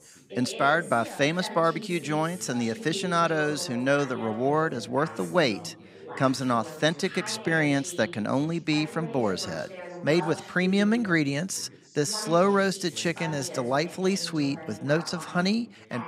Inspired by famous barbecue joints and the aficionados who know the reward is worth the wait, comes an authentic experience that can only be from Boar's Head. Made with premium ingredients, this slow roasted chicken is delightfully sweet with notes of honey and